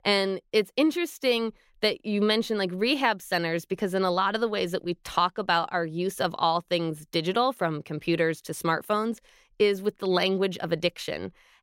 and it's interesting that you mentioned like rehab centers because in a lot of the ways that we talk about our use of all things digital from computers to smartphones is with the language of addiction.